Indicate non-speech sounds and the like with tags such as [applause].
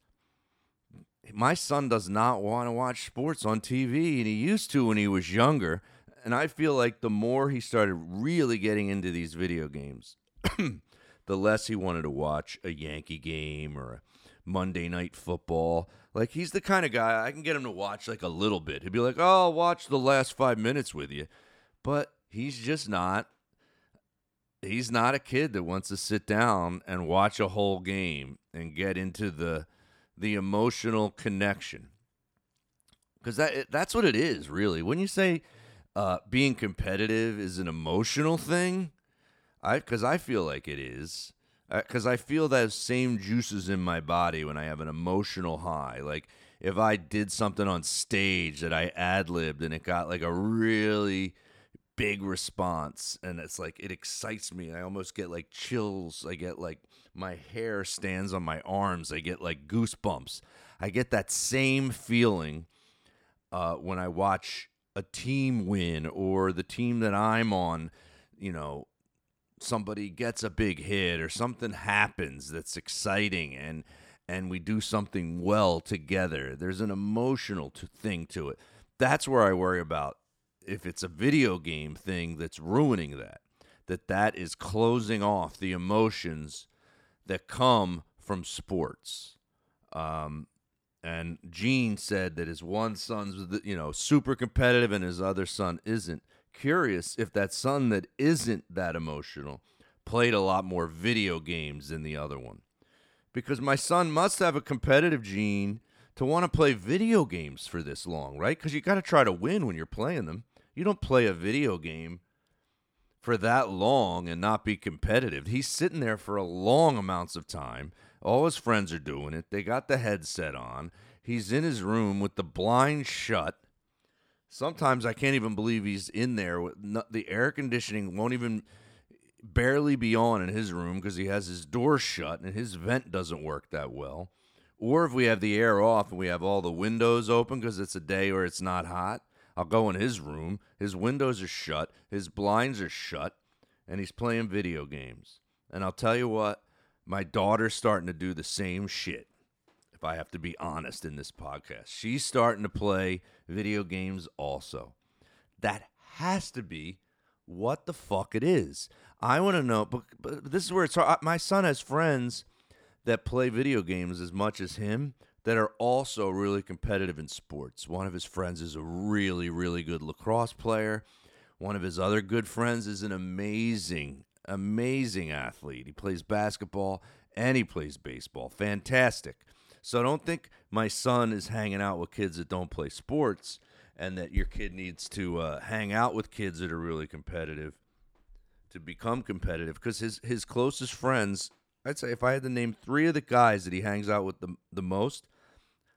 my son does not want to watch sports on TV and he used to when he was younger. And I feel like the more he started really getting into these video games, [clears throat] the less he wanted to watch a Yankee game or a Monday Night Football. Like he's the kind of guy I can get him to watch like a little bit. He'd be like, "Oh, I'll watch the last five minutes with you," but he's just not. He's not a kid that wants to sit down and watch a whole game and get into the the emotional connection. Because that that's what it is, really. When you say uh, being competitive is an emotional thing i because i feel like it is because I, I feel that same juices in my body when i have an emotional high like if i did something on stage that i ad-libbed and it got like a really big response and it's like it excites me i almost get like chills i get like my hair stands on my arms i get like goosebumps i get that same feeling uh, when i watch a team win or the team that I'm on, you know, somebody gets a big hit or something happens that's exciting and and we do something well together. There's an emotional to thing to it. That's where I worry about if it's a video game thing that's ruining that, that that is closing off the emotions that come from sports. Um and gene said that his one son's you know super competitive and his other son isn't curious if that son that isn't that emotional played a lot more video games than the other one because my son must have a competitive gene to want to play video games for this long right cuz you got to try to win when you're playing them you don't play a video game for that long and not be competitive he's sitting there for a long amounts of time all his friends are doing it. They got the headset on. He's in his room with the blinds shut. Sometimes I can't even believe he's in there. With no, the air conditioning won't even barely be on in his room because he has his door shut and his vent doesn't work that well. Or if we have the air off and we have all the windows open because it's a day or it's not hot, I'll go in his room. His windows are shut. His blinds are shut, and he's playing video games. And I'll tell you what my daughter's starting to do the same shit if i have to be honest in this podcast she's starting to play video games also that has to be what the fuck it is i want to know but, but this is where it's hard. my son has friends that play video games as much as him that are also really competitive in sports one of his friends is a really really good lacrosse player one of his other good friends is an amazing amazing athlete he plays basketball and he plays baseball fantastic so i don't think my son is hanging out with kids that don't play sports and that your kid needs to uh, hang out with kids that are really competitive to become competitive because his his closest friends i'd say if i had to name three of the guys that he hangs out with the, the most